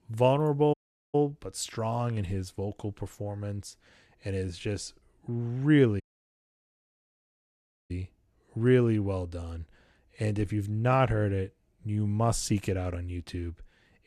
vulnerable but strong in his vocal performance and is just really, really well done. And if you've not heard it, you must seek it out on YouTube